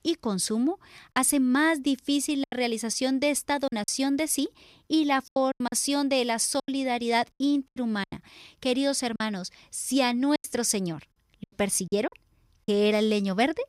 y consumo, hace más difícil la realización de esta donación de sí y la formación de la solidaridad interhumana. Queridos hermanos, si a nuestro Señor lo persiguieron, que era el leño verde,